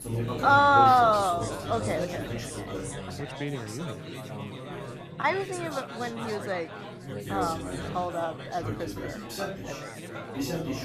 Yeah. Oh okay, okay, okay, okay. Okay. Which beating are you thinking? I was thinking about when he was like um held up as a prisoner at the ASA.